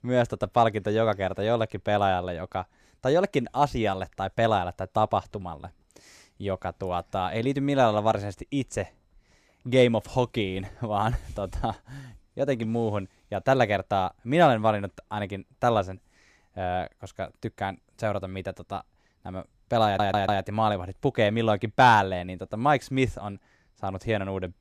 myös tätä tuota palkinta joka kerta jollekin pelaajalle, joka, tai jollekin asialle tai pelaajalle tai tapahtumalle, joka tuota, ei liity millään lailla varsinaisesti itse Game of Hockeyin, vaan tuota, jotenkin muuhun. Ja tällä kertaa minä olen valinnut ainakin tällaisen, äh, koska tykkään seurata, mitä tuota, nämä pelaajat ja maalivahdit pukee milloinkin päälle. niin tuota, Mike Smith on saanut hienon uuden